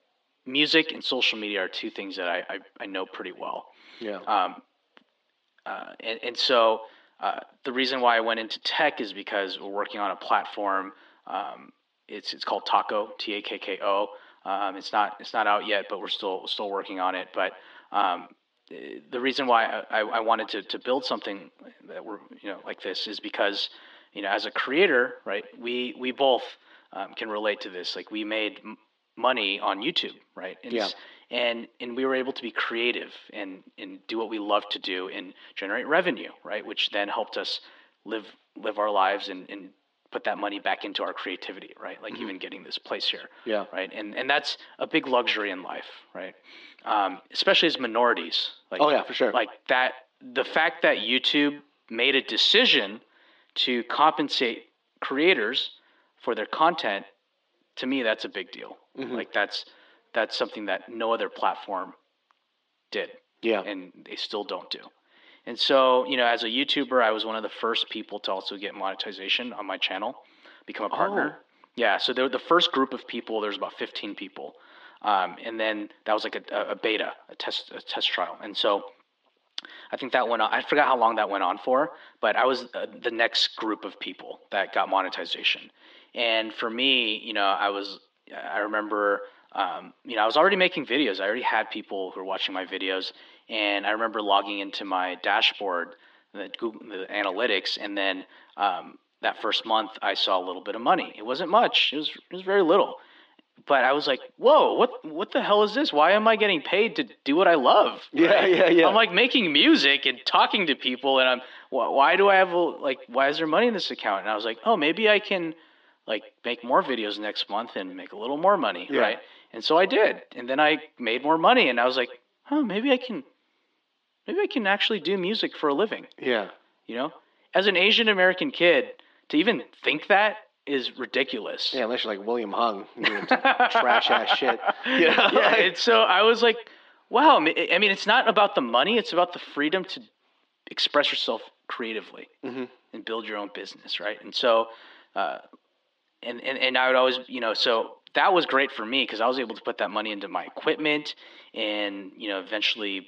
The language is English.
music and social media are two things that I I, I know pretty well, yeah. Um, uh, and, and so uh, the reason why I went into tech is because we're working on a platform um, it's it's called taco takko um, it's not it's not out yet but we're still still working on it but um, the reason why I, I, I wanted to, to build something that were you know like this is because you know as a creator right we we both um, can relate to this like we made m- money on YouTube right it's, Yeah. And, and we were able to be creative and and do what we love to do and generate revenue, right? Which then helped us live live our lives and, and put that money back into our creativity, right? Like mm-hmm. even getting this place here, yeah, right? And and that's a big luxury in life, right? Um, especially as minorities. Like, oh yeah, for sure. Like that, the fact that YouTube made a decision to compensate creators for their content to me that's a big deal. Mm-hmm. Like that's. That's something that no other platform did. Yeah. And they still don't do. And so, you know, as a YouTuber, I was one of the first people to also get monetization on my channel, become a partner. Oh. Yeah. So, they were the first group of people, there's about 15 people. Um, and then that was like a, a beta, a test a test trial. And so I think that went on, I forgot how long that went on for, but I was the next group of people that got monetization. And for me, you know, I was, I remember, um, you know, I was already making videos. I already had people who were watching my videos, and I remember logging into my dashboard, the Google, the analytics, and then um, that first month I saw a little bit of money. It wasn't much. It was it was very little, but I was like, "Whoa! What what the hell is this? Why am I getting paid to do what I love? Right? Yeah, yeah, yeah. I'm like making music and talking to people, and I'm why, why do I have like why is there money in this account? And I was like, Oh, maybe I can. Like, make more videos next month and make a little more money. Yeah. Right. And so I did. And then I made more money and I was like, oh, maybe I can, maybe I can actually do music for a living. Yeah. You know, as an Asian American kid, to even think that is ridiculous. Yeah. Unless you're like William Hung, you know, like trash ass shit. Yeah. yeah like- and so I was like, wow. I mean, it's not about the money, it's about the freedom to express yourself creatively mm-hmm. and build your own business. Right. And so, uh, and, and, and i would always you know so that was great for me because i was able to put that money into my equipment and you know eventually